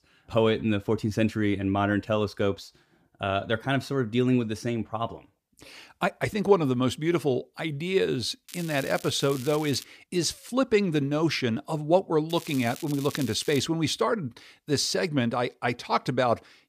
poet in the 14th century and modern telescopes—they're uh, kind of sort of dealing with the same problem. I, I think one of the most beautiful ideas in that episode, though, is is flipping the notion of what we're looking at when we look into space. When we started this segment, I, I talked about,